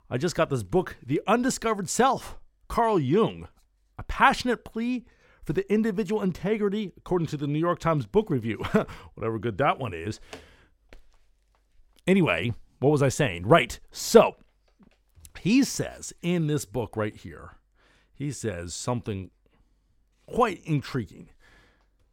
I just got this book, The Undiscovered Self, Carl Jung, a passionate plea for the individual integrity, according to the New York Times Book Review. Whatever good that one is. Anyway, what was I saying? Right. So he says in this book right here, he says something. Quite intriguing.